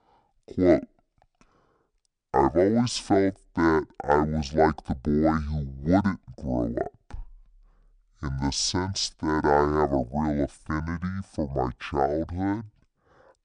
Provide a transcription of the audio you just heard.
quote, I've always felt that I was like the boy who wouldn't grow up. In the sense that I have a real affinity for my childhood